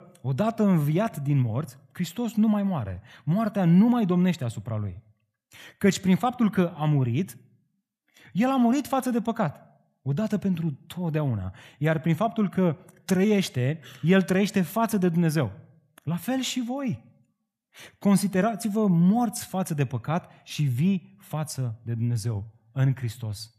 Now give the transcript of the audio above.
odată înviat din morți, Hristos nu mai moare. Moartea nu mai domnește asupra Lui. Căci prin faptul că a murit, El a murit față de păcat. Odată pentru totdeauna. Iar prin faptul că trăiește, El trăiește față de Dumnezeu. La fel și voi. Considerați-vă morți față de păcat și vii față de Dumnezeu în Hristos.